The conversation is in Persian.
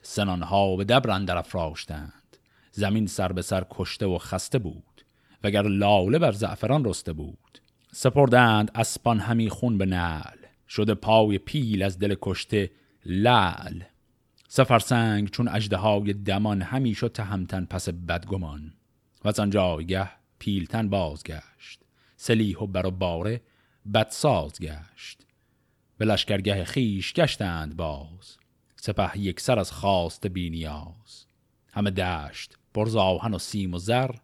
سنانها به دبرند افراشتند زمین سر به سر کشته و خسته بود وگر لاله بر زعفران رسته بود سپردند اسپان همی خون به نل شده پای پیل از دل کشته لعل سفرسنگ چون اجده های دمان همی شد تهمتن پس بدگمان و از آن جایگه پیلتن بازگشت سلیح و بر و باره بدساز گشت به لشکرگه خیش گشتند باز سپه یک سر از خاست بینیاز همه دشت برز و سیم و زر